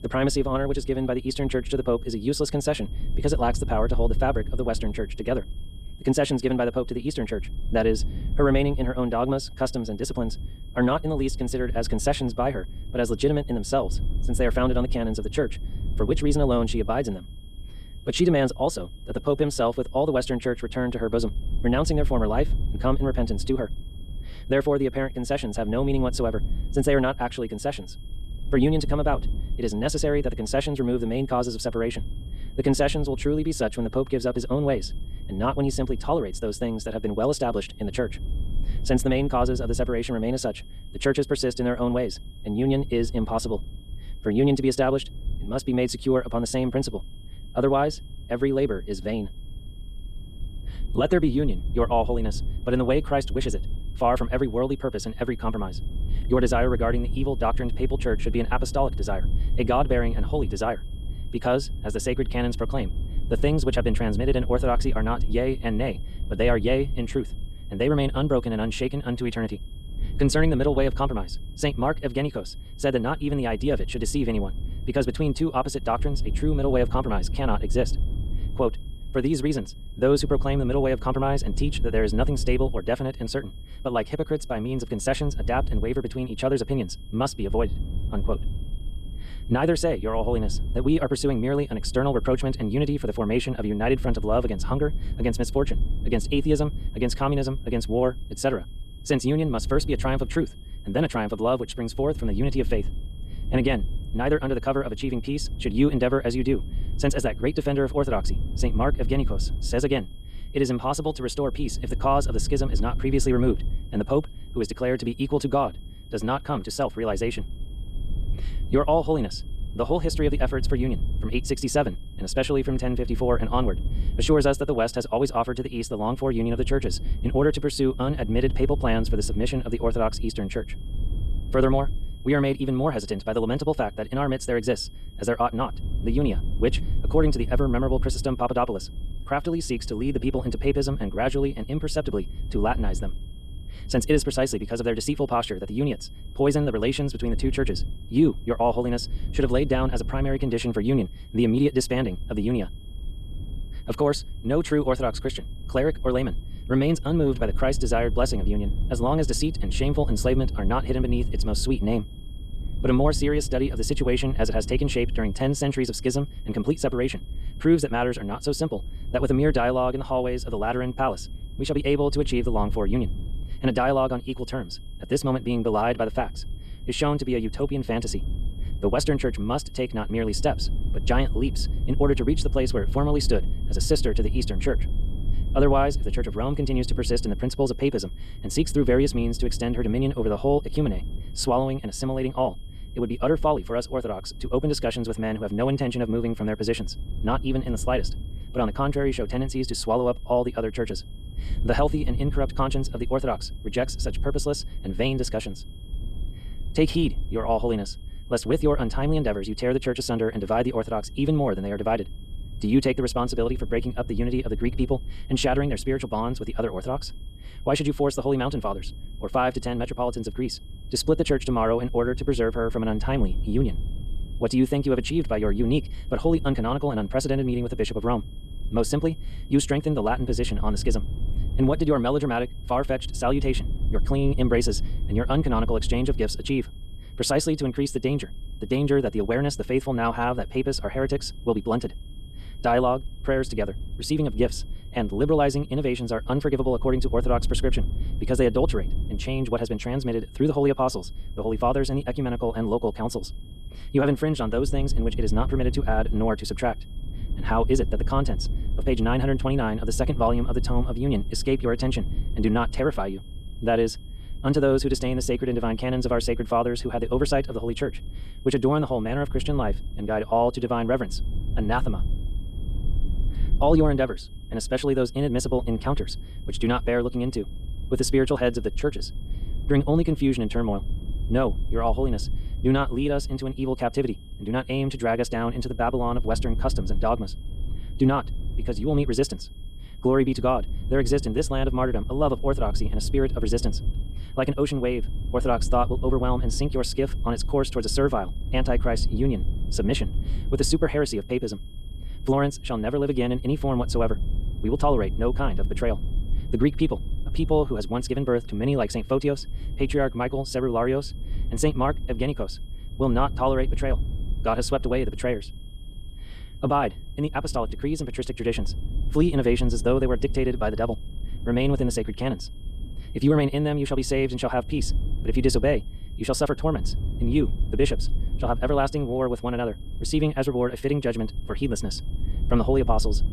The primacy of honor which is given by the Eastern Church to the Pope is a useless concession because it lacks the power to hold the fabric of the Western Church together. The concessions given by the Pope to the Eastern Church, that is, her remaining in her own dogmas, customs, and disciplines are not in the least considered as concessions by her, but as legitimate in themselves, since they are founded on the canons of the Church, for which reason alone she abides in them. But she demands also that the Pope himself, with all the Western Church, return to her bosom, renouncing their former life, and come in repentance to her. Therefore, the apparent concessions have no meaning whatsoever, since they are not actually concessions. For union to come about, it is necessary that the concessions remove the main causes of separation. The concessions will truly be such when the Pope gives up his own ways, and not when he simply tolerates those things that have been well established in the Church. Since the main causes of the separation remain as such, the churches persist in their own ways, and union is impossible. For union to be established, it must be made secure upon the same principle. Otherwise, every labor is vain. Let there be union, your all holiness, but in the way Christ wishes it, far from every worldly purpose and every compromise. Your desire regarding the evil doctrined papal church should be an apostolic desire, a God bearing and holy desire. Because, as the sacred canons proclaim, the things which have been transmitted in orthodoxy are not yea and nay, but they are yea in truth, and they remain unbroken and unshaken unto eternity. Concerning the middle way of compromise, Saint Mark Evgenikos Said that not even the idea of it should deceive anyone, because between two opposite doctrines a true middle way of compromise cannot exist. Quote, for these reasons, those who proclaim the middle way of compromise and teach that there is nothing stable or definite and certain, but like hypocrites by means of concessions adapt and waver between each other's opinions, must be avoided. Unquote. Neither say, Your All Holiness, that we are pursuing merely an external rapprochement and unity for the formation of a united front of love against hunger, against misfortune, against atheism, against communism, against war, etc., since union must first be a triumph of truth, and then a triumph of love which springs forth from the unity of faith. And again, neither under the cover of achieving peace. Should you endeavor as you do, since, as that great defender of orthodoxy, Saint Mark Evgenikos says again, it is impossible to restore peace if the cause of the schism is not previously removed, and the Pope, who is declared to be equal to God, does not come to self-realization. Your All Holiness, the whole history of the efforts for union from eight sixty seven and especially from 1054 and onward assures us that the west has always offered to the east the longed-for union of the churches in order to pursue unadmitted papal plans for the submission of the orthodox eastern church furthermore we are made even more hesitant by the lamentable fact that in our midst there exists as there ought not the unia which according to the ever-memorable chrysostom papadopoulos Craftily seeks to lead the people into papism and gradually and imperceptibly to Latinize them. Since it is precisely because of their deceitful posture that the Uniates poison the relations between the two churches, you, your All Holiness, should have laid down as a primary condition for union the immediate disbanding of the Unia. Of course, no true Orthodox Christian. Cleric or layman remains unmoved by the Christ desired blessing of union as long as deceit and shameful enslavement are not hidden beneath its most sweet name. But a more serious study of the situation as it has taken shape during ten centuries of schism and complete separation proves that matters are not so simple that with a mere dialogue in the hallways of the Lateran Palace, we shall be able to achieve the longed for union. And a dialogue on equal terms, at this moment being belied by the facts, is shown to be a utopian fantasy. The Western Church must take not merely steps, but giant leaps in order to reach the place where it formerly stood as a sister to the Eastern Church. Otherwise, if the Church of Rome continues to persist in the principles of papism, and seeks through various means to extend her dominion over the whole ecumene swallowing and assimilating all it would be utter folly for us orthodox to open discussions with men who have no intention of moving from their positions not even in the slightest but on the contrary show tendencies to swallow up all the other churches the healthy and incorrupt conscience of the orthodox Rejects such purposeless and vain discussions. Take heed, your all holiness, lest with your untimely endeavors you tear the church asunder and divide the Orthodox even more than they are divided. Do you take the responsibility for breaking up the unity of the Greek people and shattering their spiritual bonds with the other Orthodox? Why should you force the Holy Mountain Fathers, or five to ten Metropolitans of Greece, to split the church tomorrow in order to preserve her from an untimely union? What do you think you have achieved by your unique, but wholly uncanonical and unprecedented meeting with the Bishop of Rome? Most simply, you strengthened the Latin position on the schism. And what did your melodramatic, far fetched salutation, your clinging embraces, and your uncanonical exchange of gifts achieve? Precisely to increase the danger, the danger that the awareness the faithful now have that papists are heretics will be blunted. Dialogue, prayers together, receiving of gifts, and liberalizing innovations are unforgivable according to Orthodox prescription, because they adulterate and change what has been transmitted through the Holy Apostles, the Holy Fathers, and the ecumenical and local councils. You have infringed on those things in which it is not permitted to add nor to subtract. And how is it that the contents of page nine hundred twenty nine of the second volume of the Tome of Union escape your attention and do not terrify you? That is, unto those who disdain the sacred and divine canons of our sacred fathers who had the oversight of the Holy Church, which adorn the whole manner of Christian life, and guide all to divine reverence, anathema. All your endeavors, and especially those inadmissible encounters which do not bear looking into with the spiritual heads of the churches, bring only confusion and turmoil. No, your All Holiness, do not lead us into an evil captivity. And do not aim to drag us down into the Babylon of Western customs and dogmas. Do not, because you will meet resistance. Glory be to God. There exists in this land of martyrdom a love of orthodoxy and a spirit of resistance. Like an ocean wave, Orthodox thought will overwhelm and sink your skiff on its course towards a servile, antichrist union, submission. With the super heresy of papism. Florence shall never live again in any form whatsoever. We will tolerate no kind of betrayal. The Greek people, a people who has once given birth to many like Saint Photios, Patriarch Michael Cerularios, and Saint Mark Evgenikos, will not tolerate betrayal. God has swept away the betrayers. Abide. In the apostolic decrees and patristic traditions. Flee innovations as though they were dictated by the devil. Remain within the sacred canons. If you remain in them, you shall be saved and shall have peace. But if you disobey, you shall suffer torments, and you, the bishops, shall have everlasting war with one another, receiving as reward a fitting judgment for heedlessness from the holy apostles.